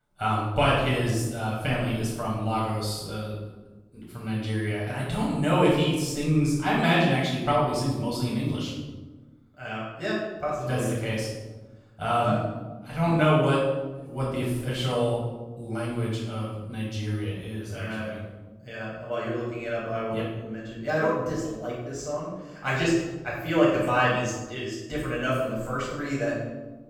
but his, uh, family is from Lagos, uh from Nigeria and I don't know if he sings I imagine actually he probably sings mostly in English. Uh yeah, possibly if that's the case. Um uh, I don't know what what the official language of Nigeria is, actually. Uh, yeah. While you're looking it up, I will yep. mention Yeah, I don't dislike this song. I just I feel like the vibe is is different enough from the first three that